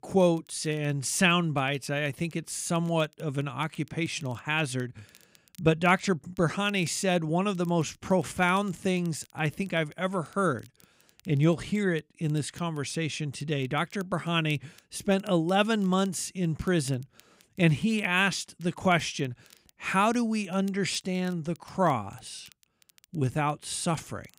quotes and sound bites. I think it's somewhat of an occupational hazard. But Dr. Burhani said one of the most profound things I think I've ever heard. And you'll hear it in this conversation today. Dr. Burhani spent 11 months in prison. And he asked the question, how do we understand the cross without suffering?